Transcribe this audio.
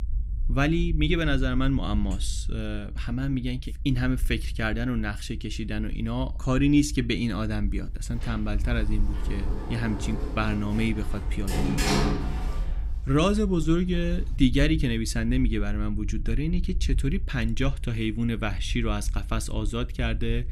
ولی میگه به نظر من معماس همه هم میگن که این همه فکر کردن و نقشه کشیدن و اینا کاری نیست که به این آدم بیاد اصلا تنبلتر از این بود که یه همچین برنامه بخواد پیاده کنه راز بزرگ دیگری که نویسنده میگه برای من وجود داره اینه که چطوری پنجاه تا حیوان وحشی رو از قفس آزاد کرده